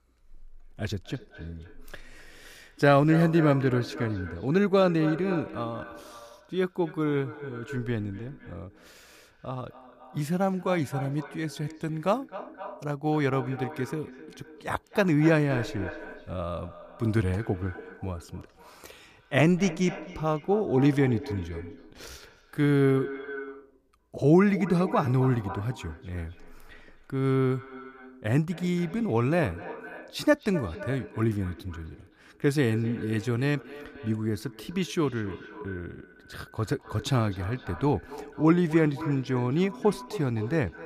아셨죠? 음. 자, 오늘 현디 맘대로 시간입니다. 오늘과 내일은 어 듀엣곡을 준비했는데요. 어, 아이 사람과 이 사람이 듀엣을 했던가? 라고 여러분들께서 좀 약간 의아해 하실 어, 분들의 곡을 모았습니다. 앤디 깁하고 올리비아 뉴튼 존 그... 그 어울리기도 하고 안 어울리기도 하죠. 예. 그 앤디 깁은 원래 친했던 것 같아요. 올리비아니튼 존이랑. 그래서 예전에 미국에서 티비 쇼를 어, 거창하게 할 때도 올리비아니튼 존이 호스트였는데